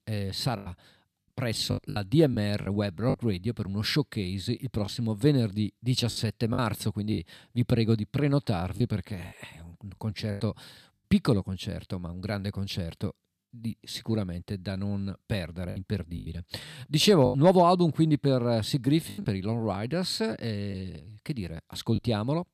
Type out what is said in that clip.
eh, sarà presso la DMR Web Rock Radio per uno showcase il prossimo venerdì 17 marzo. Quindi vi prego di prenotarvi perché è un concerto, un piccolo concerto, ma un grande concerto. Di sicuramente da non perdere, imperdibile. Dicevo, nuovo album quindi per Sig Griffin, per i Lone Riders. E che dire, ascoltiamolo.